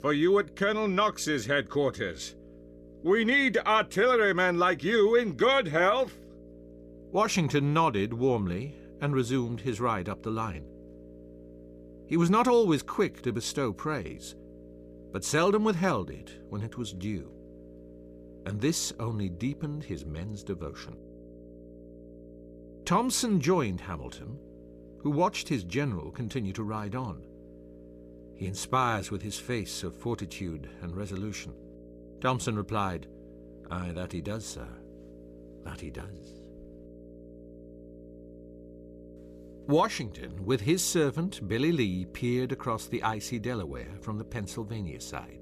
you at Colonel Knox's headquarters. We need artillerymen like you in good health. Washington nodded warmly and resumed his ride up the line. He was not always quick to bestow praise, but seldom withheld it when it was due. And this only deepened his men's devotion. Thompson joined Hamilton who watched his general continue to ride on he inspires with his face of fortitude and resolution thompson replied aye that he does sir that he does washington with his servant billy lee peered across the icy delaware from the pennsylvania